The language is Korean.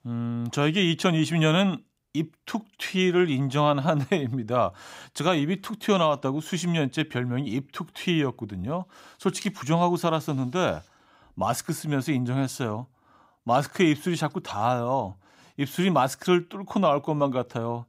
저에게 2020년은 입 툭튀를 인정한 한 해입니다. 제가 입이 툭튀어 나왔다고 수십 년째 별명이 입툭튀였거든요 솔직히 부정하고 살았었는데 마스크 쓰면서 인정했어요. 마스크에 입술이 자꾸 닿아요. 입술이 마스크를 뚫고 나올 것만 같아요.